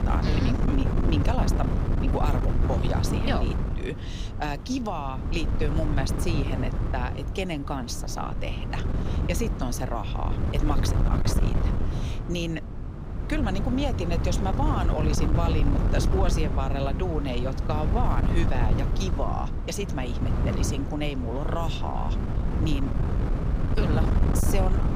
mm-hmm. eli minkälaista niin kuin arvopohjaa siihen liittyy. Kivaa liittyy mun mielestä siihen, että, että kenen kanssa saa tehdä. Ja sitten on se rahaa, että maksetaanko siitä. Niin kyllä mä niin mietin, että jos mä vaan olisin valinnut tässä vuosien varrella duuneja, jotka on vaan hyvää ja kivaa. Ja sitten mä ihmettelisin, kun ei mulla ole rahaa. Niin kyllä se on